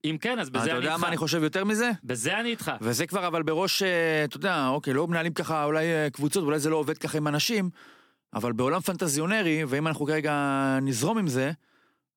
אם כן אז בזה אני איתך, אתה יודע אתחק. מה אני חושב יותר מזה? בזה אני איתך, וזה כבר אבל בראש, אתה יודע אוקיי לא מנהלים ככה אולי קבוצות אולי זה לא עובד ככה עם אנשים, אבל בעולם פנטזיונרי ואם אנחנו כרגע נזרום עם זה,